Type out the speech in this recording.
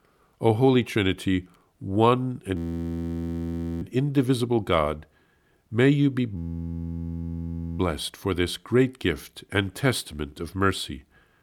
O Holy Trinity, one and indivisible God, may you be blessed for this great gift and testament of mercy.